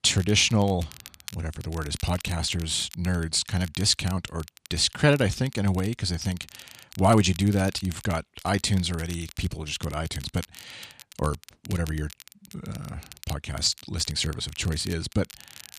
traditional, whatever the word is, podcasters, nerds kind of discount or. Discredit, I think, in a way, because I think, why would you do that? You've got iTunes already. People will just go to iTunes, but or whatever your uh, podcast listing service of choice is. But